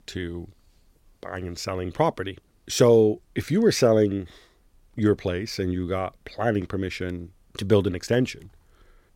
to buying and selling property. So, if you were selling your place and you got planning permission to build an extension,